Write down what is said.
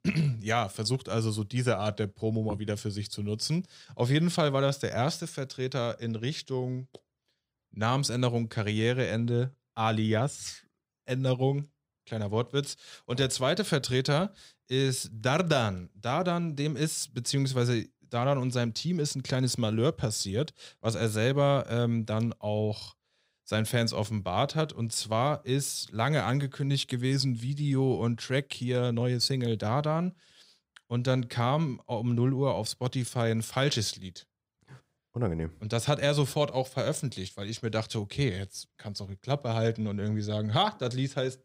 ja, versucht also so diese Art der Promo mal wieder für sich zu nutzen. Auf jeden Fall war das der erste Vertreter in Richtung Namensänderung, Karriereende, Alias Änderung, kleiner Wortwitz. Und der zweite Vertreter ist Dardan. Dardan, dem ist, beziehungsweise Dardan und seinem Team ist ein kleines Malheur passiert, was er selber ähm, dann auch Seinen Fans offenbart hat. Und zwar ist lange angekündigt gewesen: Video und Track hier, neue Single, da dann. Und dann kam um 0 Uhr auf Spotify ein falsches Lied. Unangenehm. Und das hat er sofort auch veröffentlicht, weil ich mir dachte, okay, jetzt kannst du auch die Klappe halten und irgendwie sagen, ha, das Lied heißt,